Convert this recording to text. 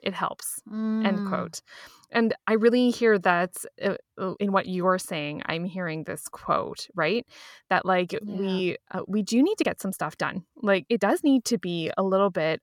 It helps." Mm. End quote. And I really hear that's uh, in what you're saying. I'm hearing this quote, right? That like yeah. we uh, we do need to get some stuff done. Like it does need to be a little bit.